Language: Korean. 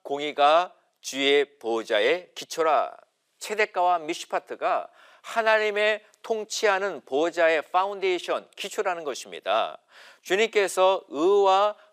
공의가 주의 보호자의 기초라. 최대가와 미슈파트가 하나님의 통치하는 보호자의 파운데이션, 기초라는 것입니다. 주님께서 의와